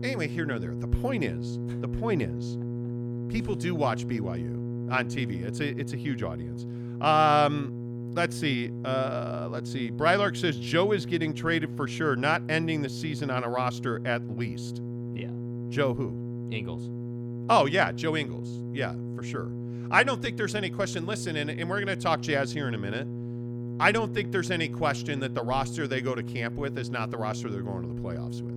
Anyway, here, no, there. The point is, the point is, people do watch BYU on TV. It's a it's a huge audience. Um. Let's see. Uh, let's see. Brylark says Joe is getting traded for sure. Not ending the season on a roster, at least. Yeah. Joe who? Ingles. Oh yeah, Joe Ingles. Yeah, for sure. I don't think there's any question. Listen, and, and we're going to talk jazz here in a minute. I don't think there's any question that the roster they go to camp with is not the roster they're going to the playoffs